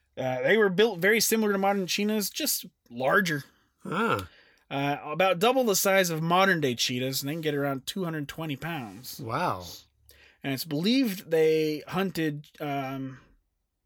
Huh. Uh, they were built very similar to modern cheetahs, just larger. Huh. Uh, about double the size of modern day cheetahs, and they can get around 220 pounds. Wow. And it's believed they hunted. Um,